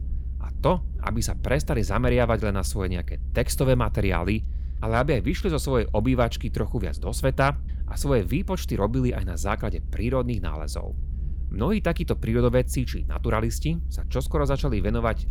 A to, aby sa prestali zameriavať len na svoje nejaké textové materiály, ale aby aj vyšli zo svojej obývačky trochu viac do sveta a svoje výpočty robili aj na základe prírodných nálezov. Mnohí takíto prírodovedci či naturalisti sa čoskoro začali venovať